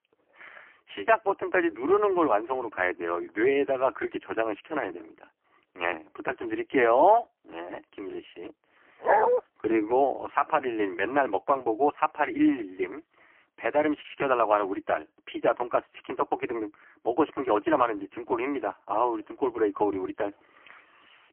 시작 버튼까지 누르는 걸 완성으로 가야 돼요. 뇌에다가 그렇게 저장을 시켜놔야 됩니다. 예, 네, 부탁 좀 드릴게요. 예, 네, 김일혜 씨. 그리고 4811님, 맨날 먹방 보고 4811님, 배달 음식 시켜달라고 하는 우리 딸, 피자, 돈가스, 치킨, 떡볶이 등등, 먹고 싶은 게 어찌나 많은지 등골 입니다 아우, 우리 등골 브레이커, 우리 우리 딸.